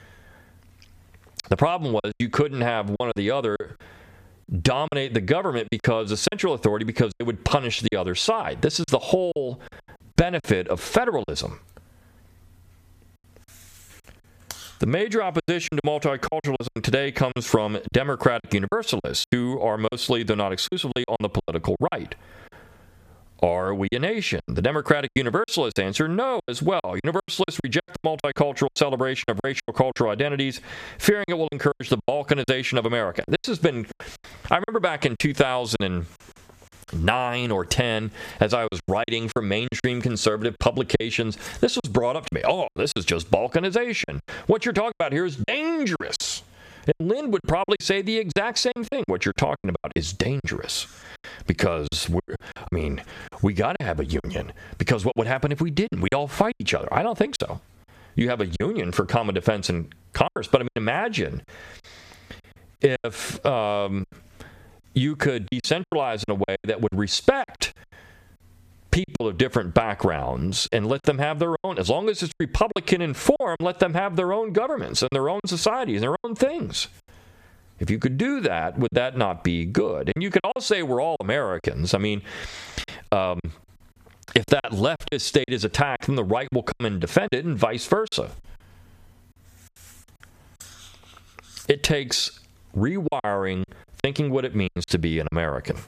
the problem was you couldn't have one or the other dominate the government because a central authority because they would punish the other side. this is the whole benefit of federalism. the major opposition to multiculturalism today comes from democratic universalists who are mostly, though not exclusively, on the political right. are we a nation? the democratic universalists answer no as well. universalists reject the multicultural celebration of racial cultural identities, fearing it will encourage the balkanization of america. this has been i remember back in 2009 or 10, as i was writing for mainstream conservative publications, this was brought up to me, oh, this is just balkanization. what you're talking about here is dangerous. and lynn would probably say the exact same thing, what you're talking about is dangerous. because we're, i mean, we got to have a union. because what would happen if we didn't? we'd all fight each other. i don't think so. you have a union for common defense and commerce. but i mean, imagine if, um, you could decentralize in a way that would respect people of different backgrounds and let them have their own, as long as it's Republican in form, let them have their own governments and their own societies and their own things. If you could do that, would that not be good? And you could all say we're all Americans. I mean, um, if that leftist state is attacked, then the right will come and defend it and vice versa. It takes rewiring thinking what it means to be an american.